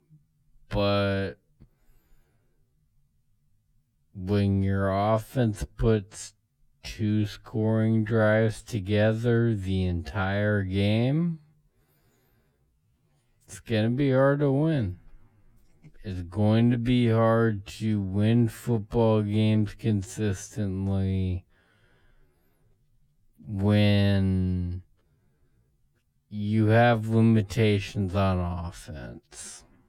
But when your offense puts two scoring drives together the entire game, it's going to be hard to win. It's going to be hard to win football games consistently when you have limitations on offense.